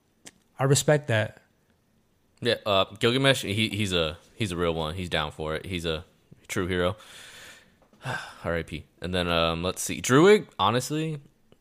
I respect that yeah uh, gilgamesh He he's a he's a real one he's down for it he's a true hero rip and then um, let's see druid honestly